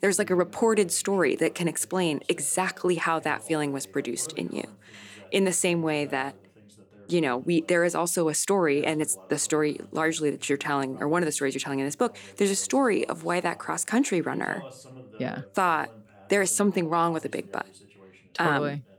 there's like a reported story that can explain exactly how that feeling was produced in you in the same way that you know we, there is also a story and it's the story largely that you're telling or one of the stories you're telling in this book there's a story of why that cross-country runner yeah. thought there is something wrong with a big butt totally. um,